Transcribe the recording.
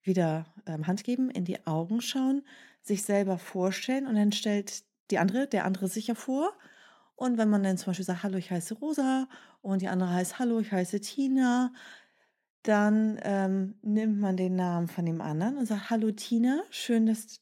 wieder ähm, Hand geben, in die Augen schauen, sich selber vorstellen und dann stellt die andere, der andere sich ja vor, und wenn man dann zum Beispiel sagt, Hallo, ich heiße Rosa und die andere heißt, Hallo, ich heiße Tina, dann ähm, nimmt man den Namen von dem anderen und sagt, Hallo, Tina, schön, dass